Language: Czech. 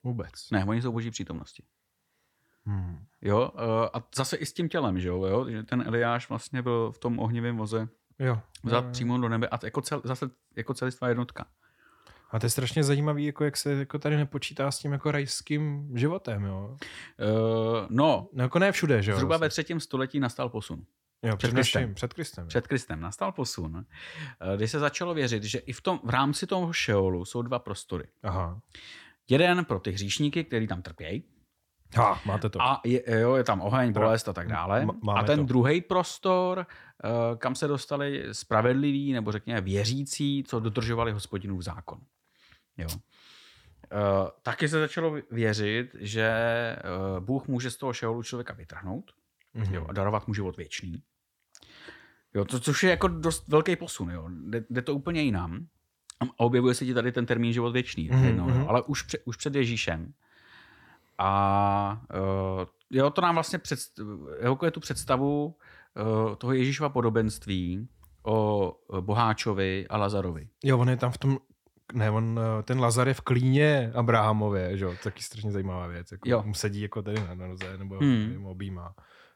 Vůbec. Ne, oni jsou boží přítomnosti. Hmm. Jo. A zase i s tím tělem, že jo. jo? Ten Eliáš vlastně byl v tom ohnivém voze. Jo. jo. přímo do nebe. A jako cel- zase jako celistvá jednotka. A to je strašně zajímavé, jako jak se jako tady nepočítá s tím jako rajským životem. Jo. Uh, no, no. Jako ne všude. že? Zhruba ve třetím století nastal posun. Jo, před Kristem. Před Kristem nastal posun, kdy se začalo věřit, že i v, tom, v rámci toho šeolu jsou dva prostory. Aha. Jeden pro ty hříšníky, který tam trpějí. A máte to. Je, jo, je tam oheň, bolest a tak dále. M- a ten druhý prostor, kam se dostali spravedliví nebo řekněme věřící, co dodržovali v zákon. Jo. Uh, taky se začalo věřit, že uh, Bůh může z toho šeholu člověka vytrhnout mm-hmm. jo, a darovat mu život věčný. Jo, to, což je jako dost velký posun. Jo. Jde, jde to úplně jinam. A objevuje se ti tady ten termín život věčný. Mm-hmm. No, jo, ale už před, už před Ježíšem. A uh, jo, to nám vlastně jeho jako je tu představu uh, toho Ježíšova podobenství o Boháčovi a Lazarovi. Jo, on je tam v tom ne, on, ten Lazar je v klíně Abrahamově, že? to je taky strašně zajímavá věc. Jako, on sedí jako tady na noze, nebo hmm. obýma.